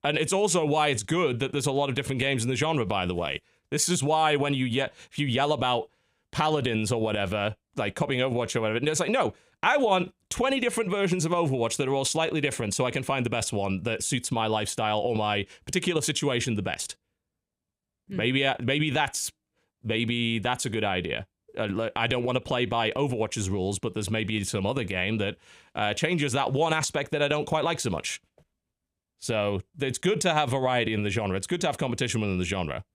And it's also why it's good that there's a lot of different games in the genre, by the way. This is why when you ye- if you yell about paladins or whatever, like copying Overwatch or whatever, it's like, no, I want 20 different versions of Overwatch that are all slightly different, so I can find the best one that suits my lifestyle or my particular situation the best. Maybe maybe that's maybe that's a good idea. I don't want to play by Overwatch's rules, but there's maybe some other game that uh, changes that one aspect that I don't quite like so much. So it's good to have variety in the genre. It's good to have competition within the genre.